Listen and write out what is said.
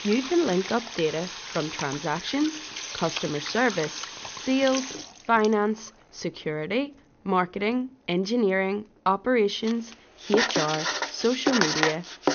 you can link up data from transactions, customer service, sales, finance, security. Marketing, engineering, operations, HR, social media,